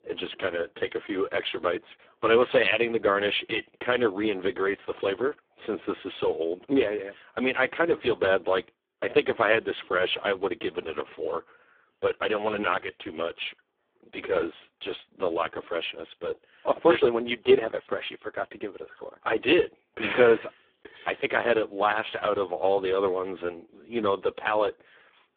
and just kind of take a few extra bites. But I will say, adding the garnish, it kind of reinvigorates the flavor since this is so old. Yeah, yeah. yeah. I mean, I kind of feel bad. Like, I think if I had this fresh, I would have given it a four, but I didn't want to knock it too much because just the lack of freshness. But unfortunately, this, when you did have it fresh, you forgot to give it a score. I did because I think I had it last out of all the other ones. And, you know, the palate.